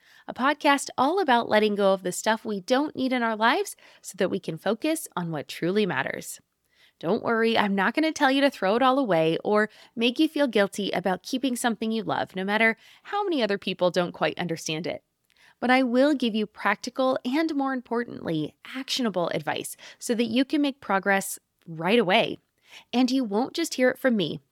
A podcast all about letting go of the stuff we don't need in our lives so that we can focus on what truly matters. Don't worry, I'm not going to tell you to throw it all away or make you feel guilty about keeping something you love, no matter how many other people don't quite understand it. But I will give you practical and, more importantly, actionable advice so that you can make progress right away. And you won't just hear it from me,